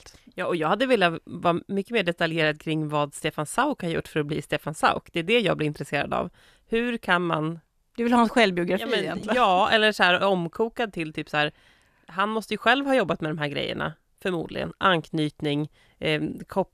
Ja, och jag hade velat vara mycket mer detaljerad kring vad Stefan Sauk har gjort för att bli Stefan Sauk. Det är det jag blir intresserad av. Hur kan man... Du vill ha en självbiografi, ja, men, egentligen? Ja, eller så här, omkokad till typ så här... Han måste ju själv ha jobbat med de här grejerna, förmodligen. Anknytning, eh,